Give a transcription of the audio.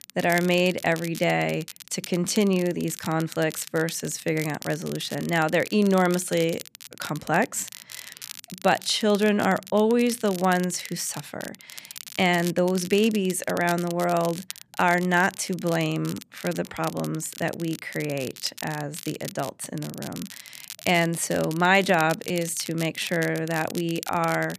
that are made every day to continue these conflicts versus figuring out resolution. Now, they're enormously complex, but children are always the ones who suffer. And those babies around the world are not to blame for the problems that we create as the adults in the room. And so my job is to make sure that we are